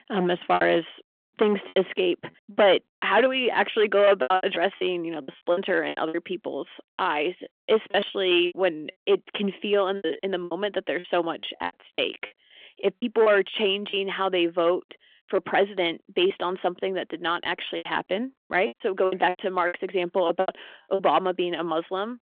um, as far as things to escape but how do we actually go about addressing you know the splinter in other people's eyes especially when it can feel in the in the moment that there's so much at stake if people are changing how they vote for president based on something that did not actually happen right so going back to mark's example about obama being a muslim